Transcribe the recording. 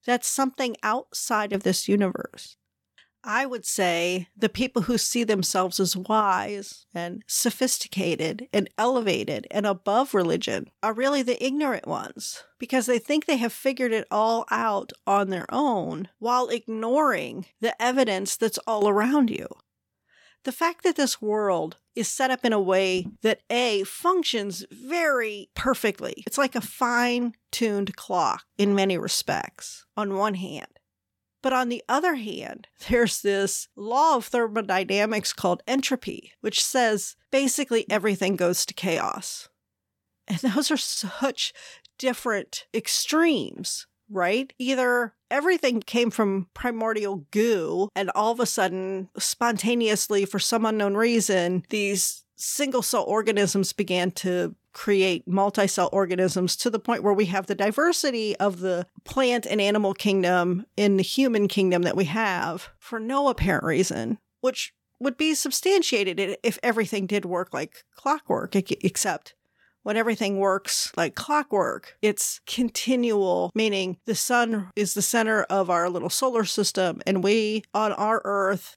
That's something outside of this universe. I would say the people who see themselves as wise and sophisticated and elevated and above religion are really the ignorant ones because they think they have figured it all out on their own while ignoring the evidence that's all around you. The fact that this world is set up in a way that A, functions very perfectly. It's like a fine tuned clock in many respects on one hand. But on the other hand, there's this law of thermodynamics called entropy, which says basically everything goes to chaos. And those are such different extremes, right? Either everything came from primordial goo and all of a sudden, spontaneously, for some unknown reason, these single cell organisms began to create multicell organisms to the point where we have the diversity of the plant and animal kingdom in the human kingdom that we have for no apparent reason, which would be substantiated if everything did work like clockwork, except when everything works like clockwork, it's continual, meaning the sun is the center of our little solar system and we on our earth